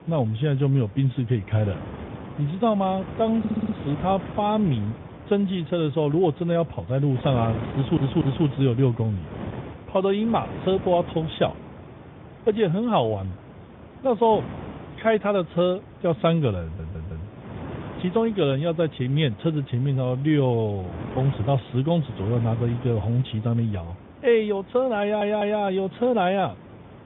，那我们现在就没有宾士可以开了，你知道吗？当时他发明蒸汽车的时候，如果真的要跑在路上啊，时速只有六公里，跑得连马车都要偷笑，而且很好玩。那时候开他的车要三个人。其中一个人要在前面车子前面，然后六公尺到十公尺左右拿着一个红旗上面摇，哎、欸，有车来呀、啊，有车来呀